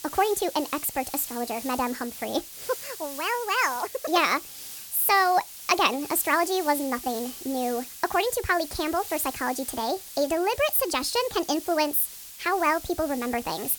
According to an expert astrologer, Madame Humphrey. well, well. yeah. So, again, astrology was nothing new. According to Polly Campbell for Psychology Today, a deliberate suggestion can influence. How well people remember things,